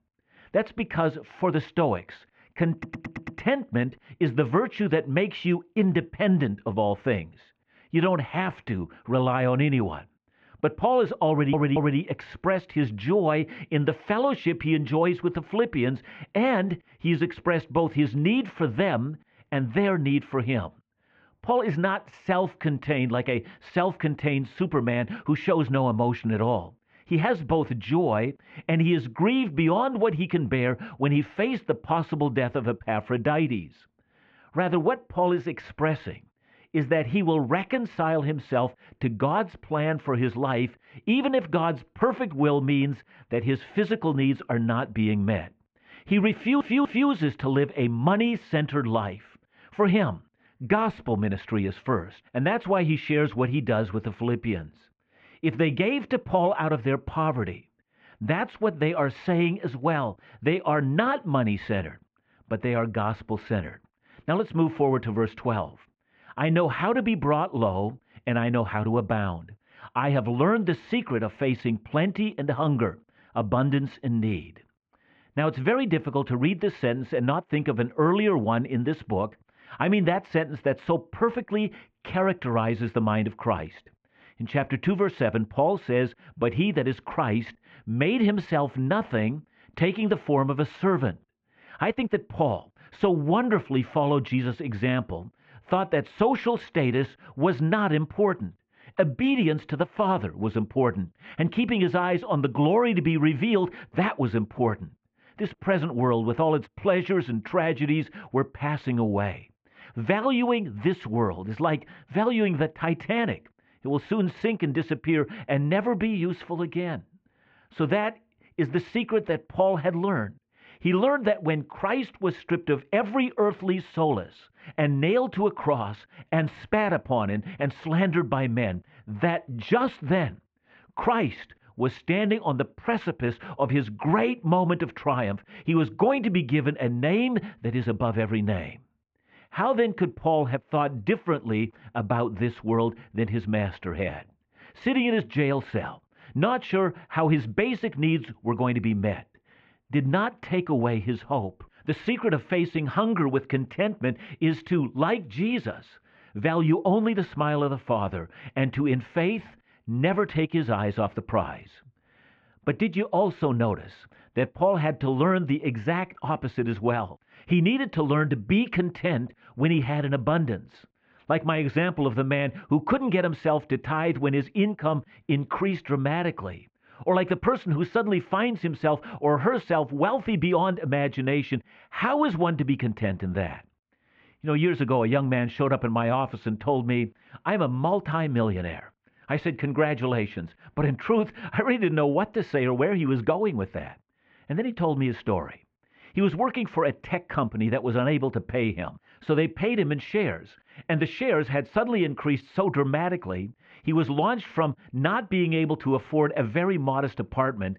That's because for the Stoics, contentment is the virtue that makes you independent of all things. You don't have to rely on anyone. But Paul has already expressed his joy in the fellowship he enjoys with the Philippians, and he has expressed both his need for them and their need for him. Paul is not self-contained like a self-contained Superman who shows no emotion at all. He has both joy and he is grieved beyond what he can bear when he faced the possible death of Epaphrodites. Rather, what Paul is expressing is that he will reconcile himself to God's plan for his life, even if God's perfect will means that his physical needs are not being met. He refuses to live a money centered life. For him, gospel ministry is first, and that's why he shares what he does with the Philippians. If they gave to Paul out of their poverty, that's what they are saying as well. They are not money centered, but they are gospel centered. Now let's move forward to verse 12. I know how to be brought low, and I know how to abound. I have learned the secret of facing plenty and hunger, abundance and need. Now, it's very difficult to read this sentence and not think of an earlier one in this book. I mean that sentence that so perfectly characterizes the mind of Christ. In chapter 2, verse 7, Paul says, But he that is Christ made himself nothing, taking the form of a servant. I think that Paul so wonderfully followed Jesus' example, thought that social status was not important. Obedience to the Father was important, and keeping his eyes on the glory to be revealed, that was important. This present world, with all its pleasures and tragedies, were passing away. Valuing this world is like valuing the Titanic. It will soon sink and disappear and never be useful again. So, that is the secret that Paul had learned. He learned that when Christ was stripped of every earthly solace and nailed to a cross and spat upon and slandered by men, that just then Christ was standing on the precipice of his great moment of triumph. He was going to be given a name that is above every name. How then could Paul have thought differently about this world than his master had? Sitting in his jail cell, not sure how his basic needs were going to be met. Did not take away his hope. The secret of facing hunger with contentment is to, like Jesus, value only the smile of the Father and to, in faith, never take his eyes off the prize. But did you also notice that Paul had to learn the exact opposite as well? He needed to learn to be content when he had an abundance. Like my example of the man who couldn't get himself to tithe when his income increased dramatically. Or, like the person who suddenly finds himself or herself wealthy beyond imagination. How is one to be content in that? You know, years ago, a young man showed up in my office and told me, I'm a multimillionaire. I said, Congratulations. But in truth, I really didn't know what to say or where he was going with that. And then he told me a story. He was working for a tech company that was unable to pay him. So they paid him in shares. And the shares had suddenly increased so dramatically, he was launched from not being able to afford a very modest apartment